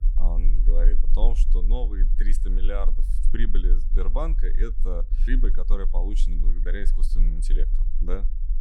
он говорит о том, что новые 300 миллиардов в прибыли Сбербанка это прибыль, которая получена благодаря искусственному интеллекту. Да?